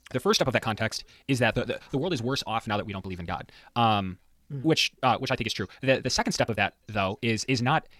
the first step of that context is that the the, the world is worse off now that we don't believe in god. Um, which, uh, which I think is true. the The second step of that, though, is is not